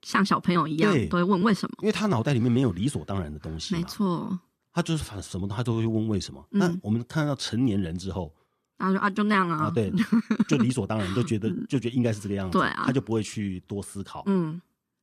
像小朋友一样，對都会问为什么，因为他脑袋里面没有理所当然的东西。没错，他就是反什么都他都会问为什么。那、嗯、我们看到成年人之后，他说啊，就那样啊,啊，对，就理所当然，就觉得就觉得应该是这个样子，对啊，他就不会去多思考。嗯。